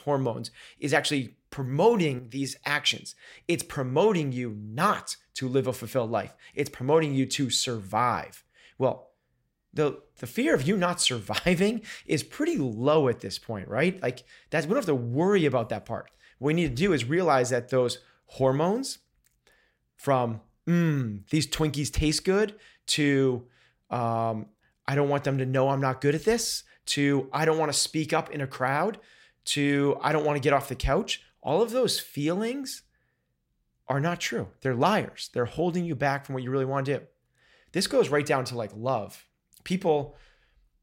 hormones is actually promoting these actions. It's promoting you not to live a fulfilled life. It's promoting you to survive. Well, the the fear of you not surviving is pretty low at this point, right? Like that's we don't have to worry about that part. What we need to do is realize that those hormones from Mm, these twinkies taste good to um, i don't want them to know i'm not good at this to i don't want to speak up in a crowd to i don't want to get off the couch all of those feelings are not true they're liars they're holding you back from what you really want to do this goes right down to like love people